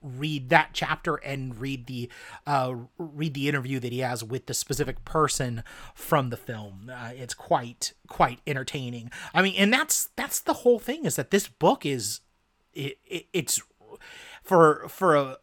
read that chapter and read the uh read the interview that he has with the specific person from the film uh, it's quite quite entertaining i mean and that's that's the whole thing is that this book is it, it it's for for a,